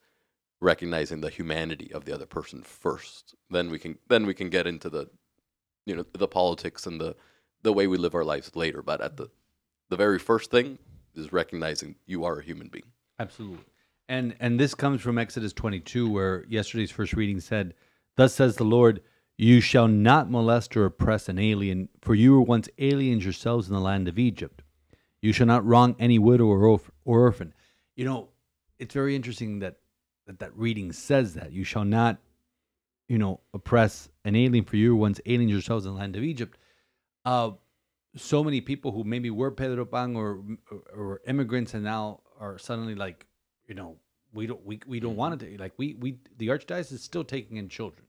recognizing the humanity of the other person first then we can then we can get into the you know the politics and the the way we live our lives later but at the the very first thing is recognizing you are a human being absolutely and and this comes from Exodus 22 where yesterday's first reading said thus says the lord you shall not molest or oppress an alien for you were once aliens yourselves in the land of egypt you shall not wrong any widow or orphan you know it's very interesting that that that reading says that you shall not, you know, oppress an alien for you once aliens yourselves in the land of Egypt. Uh so many people who maybe were Pedro Pang or, or or immigrants and now are suddenly like, you know, we don't we, we don't want it to like we we the Archdiocese is still taking in